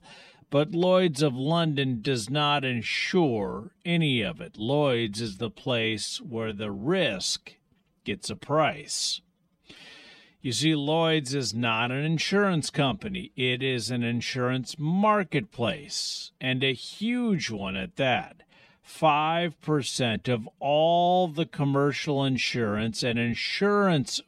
But Lloyds of London does not insure any of it. Lloyds is the place where the risk gets a price. You see, Lloyds is not an insurance company, it is an insurance marketplace, and a huge one at that. 5% of all the commercial insurance and insurance